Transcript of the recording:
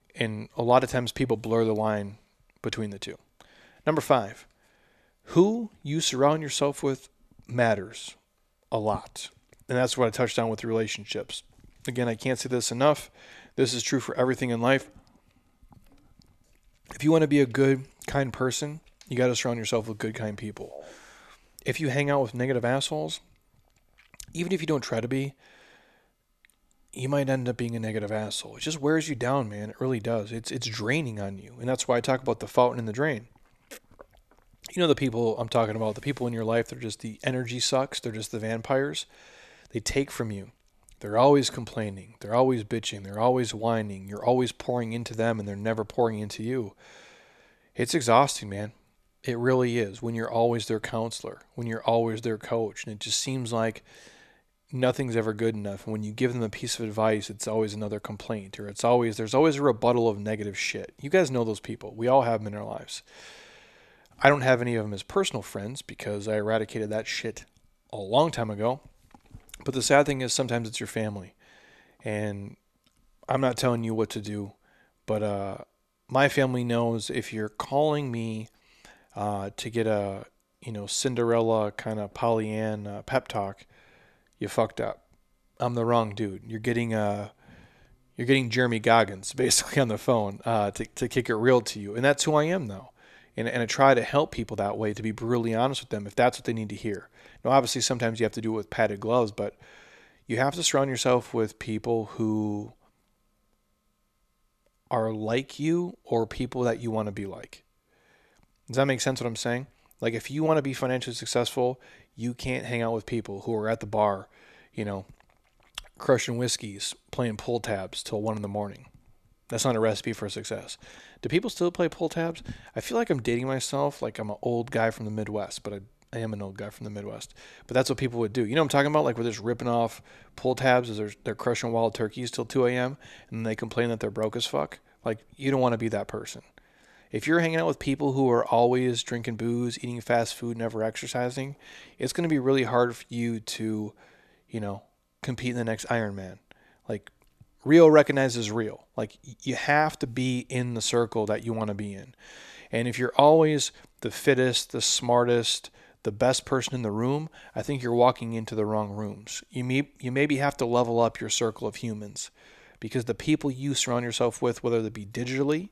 And a lot of times people blur the line between the two. Number five, who you surround yourself with matters a lot. And that's what I touched on with relationships. Again, I can't say this enough. This is true for everything in life. If you want to be a good, kind person, you got to surround yourself with good, kind people. If you hang out with negative assholes, even if you don't try to be, you might end up being a negative asshole. It just wears you down, man. It really does. It's it's draining on you. And that's why I talk about the fountain and the drain. You know the people I'm talking about, the people in your life, they're just the energy sucks. They're just the vampires. They take from you. They're always complaining. They're always bitching. They're always whining. You're always pouring into them, and they're never pouring into you. It's exhausting, man. It really is. When you're always their counselor, when you're always their coach. And it just seems like nothing's ever good enough and when you give them a piece of advice it's always another complaint or it's always there's always a rebuttal of negative shit you guys know those people we all have them in our lives i don't have any of them as personal friends because i eradicated that shit a long time ago but the sad thing is sometimes it's your family and i'm not telling you what to do but uh my family knows if you're calling me uh, to get a you know cinderella kind of pollyann uh, pep talk you fucked up. I'm the wrong dude. You're getting uh you're getting Jeremy Goggins basically on the phone uh, to to kick it real to you, and that's who I am though. And, and I try to help people that way to be brutally honest with them if that's what they need to hear. Now, obviously, sometimes you have to do it with padded gloves, but you have to surround yourself with people who are like you or people that you want to be like. Does that make sense? What I'm saying? Like, if you want to be financially successful. You can't hang out with people who are at the bar, you know, crushing whiskeys, playing pull tabs till one in the morning. That's not a recipe for success. Do people still play pull tabs? I feel like I'm dating myself like I'm an old guy from the Midwest, but I, I am an old guy from the Midwest. But that's what people would do. You know what I'm talking about? Like, we're ripping off pull tabs as they're, they're crushing wild turkeys till 2 a.m. and they complain that they're broke as fuck. Like, you don't want to be that person. If you're hanging out with people who are always drinking booze, eating fast food, never exercising, it's going to be really hard for you to, you know, compete in the next Iron Man. Like, real recognizes real. Like, you have to be in the circle that you want to be in. And if you're always the fittest, the smartest, the best person in the room, I think you're walking into the wrong rooms. You, may, you maybe have to level up your circle of humans because the people you surround yourself with, whether they be digitally...